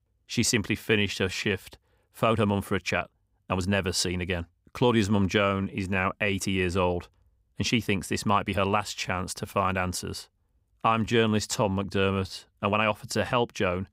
She simply finished her shift, phoned her mum for a chat, and was never seen again. Claudia's mum Joan is now 80 years old, and she thinks this might be her last chance to find answers. I'm journalist Tom McDermott, and when I offered to help Joan...